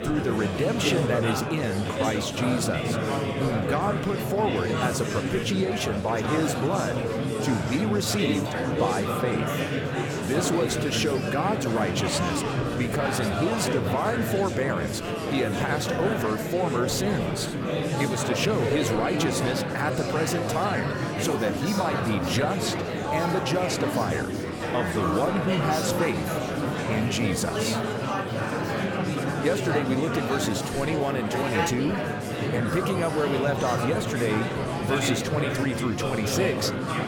through the redemption that is in Christ Jesus. Whom God put forward as a propitiation by His blood to be received by faith. This was to show God's righteousness because in His divine forbearance He had passed over former sins. It was to show His righteousness at the present time so that He might be just and the justifier of the one who has faith in Jesus. Yesterday we looked at verses 21 and 22. And picking up where we left off yesterday, verses 23 through 26,